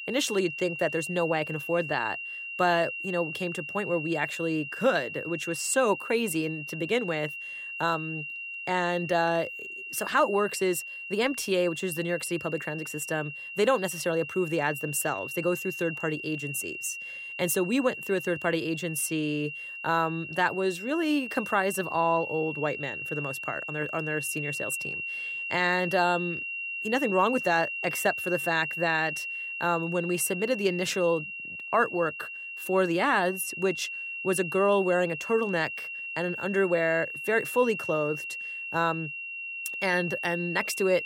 initially you'd think that there's no way I can afford that, but you know, we came to a point where we actually could, which was so crazy. And to begin with. Um, and uh, so, how it works is the MTA, which is the New York City Public Transit System. They don't necessarily approve the ads themselves; they go through third-party agencies. And so, we went through a third-party agency um, that was really comprised of all old white men, for the most part, on their on their senior sales team. And um, nothing wrong with that, except for the fact that um, when we submitted the initial artwork for the ads, which was a girl wearing a turtleneck and an underwear, very fully clothed, um, and and next to it